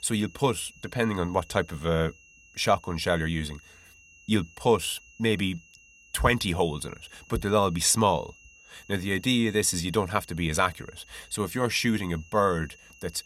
So you'll put, depending on what type of a shotgun shell you're using, you'll put maybe twenty holes in it, but they'll all be small. Now, the idea of this is you don't have to be as accurate. So, if you're shooting a bird that's